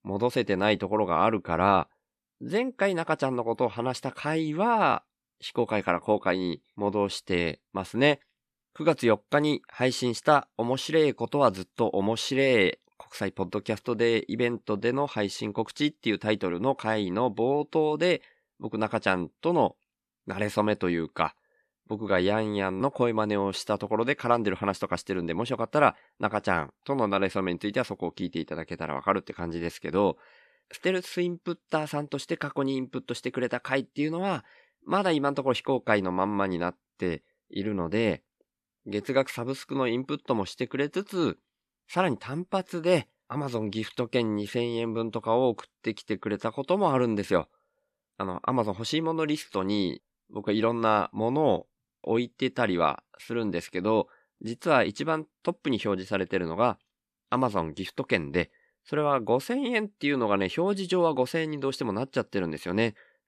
戻せてないところがあるから、前回中ちゃんのことを話した回は非公開から公開に戻してますね。9月4日に配信した面白いことはずっと面白い国際ポッドキャストでイベントでの配信告知っていうタイトルの回の冒頭で僕中ちゃんとの慣れ染めというか、僕がヤンヤンの声真似をしたところで絡んでる話とかしてるんで、もしよかったら、中ちゃんとのなれそめについてはそこを聞いていただけたらわかるって感じですけど、ステルスインプッターさんとして過去にインプットしてくれた回っていうのは、まだ今のところ非公開のまんまになっているので、月額サブスクのインプットもしてくれつつ、さらに単発で Amazon ギフト券2000円分とかを送ってきてくれたこともあるんですよ。あの、Amazon 欲しいものリストに僕はいろんなものを置いてたりはするんですけど、実は一番トップに表示されてるのが Amazon ギフト券で、それは5000円っていうのがね、表示上は5000円にどうしてもなっちゃってるんですよね